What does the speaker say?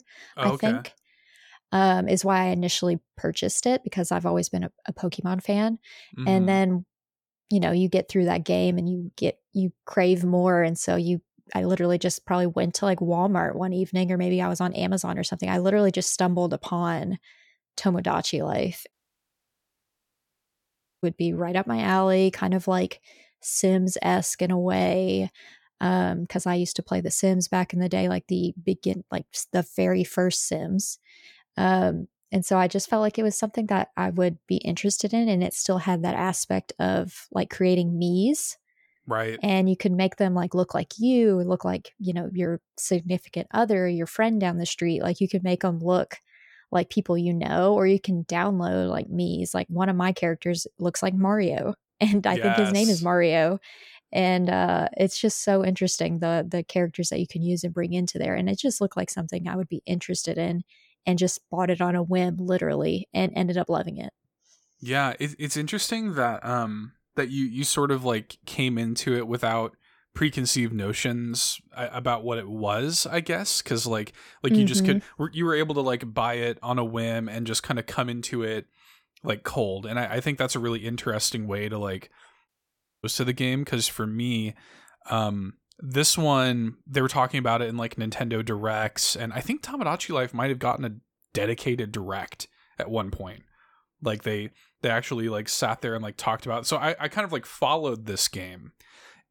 oh, okay. i think um is why i initially purchased it because i've always been a, a pokemon fan mm-hmm. and then you know, you get through that game and you get, you crave more. And so you, I literally just probably went to like Walmart one evening or maybe I was on Amazon or something. I literally just stumbled upon Tomodachi Life would be right up my alley, kind of like Sims esque in a way. Um, cause I used to play The Sims back in the day, like the begin, like the very first Sims. Um, and so I just felt like it was something that I would be interested in. And it still had that aspect of like creating me's. Right. And you can make them like look like you look like, you know, your significant other, your friend down the street. Like you could make them look like people, you know, or you can download like me's like one of my characters looks like Mario and I yes. think his name is Mario. And, uh, it's just so interesting. The, the characters that you can use and bring into there. And it just looked like something I would be interested in. And just bought it on a whim, literally, and ended up loving it. Yeah, it's interesting that um, that you you sort of like came into it without preconceived notions about what it was. I guess because like like you Mm -hmm. just could you were able to like buy it on a whim and just kind of come into it like cold. And I I think that's a really interesting way to like exposed to the game because for me. this one, they were talking about it in like Nintendo Directs, and I think Tomodachi Life might have gotten a dedicated Direct at one point. Like they they actually like sat there and like talked about. It. So I I kind of like followed this game,